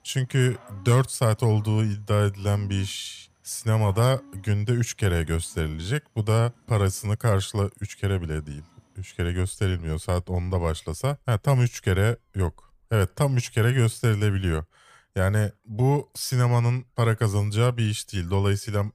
çünkü 4 saat olduğu iddia edilen bir iş sinemada günde 3 kere gösterilecek. Bu da parasını karşıla... 3 kere bile değil. 3 kere gösterilmiyor saat 10'da başlasa. Ha, tam 3 kere yok. Evet tam 3 kere gösterilebiliyor. Yani bu sinemanın para kazanacağı bir iş değil. Dolayısıyla